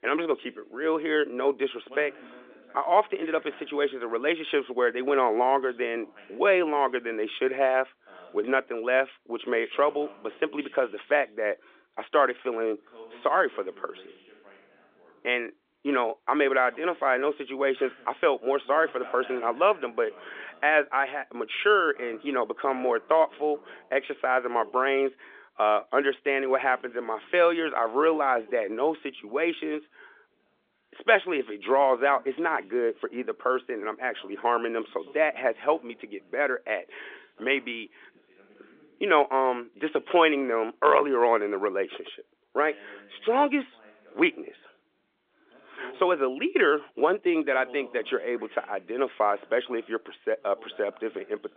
and I'm just going to keep it real here, no disrespect. I often ended up in situations of relationships where they went on longer than, way longer than they should have, with nothing left, which made trouble, but simply because the fact that I started feeling sorry for the person and you know i'm able to identify in those situations i felt more sorry for the person and i loved them but as i mature and you know become more thoughtful exercising my brains uh, understanding what happens in my failures i've realized that in those situations especially if it draws out it's not good for either person and i'm actually harming them so that has helped me to get better at maybe you know um disappointing them earlier on in the relationship right strongest weakness so as a leader one thing that i think that you're able to identify especially if you're perce- uh, perceptive and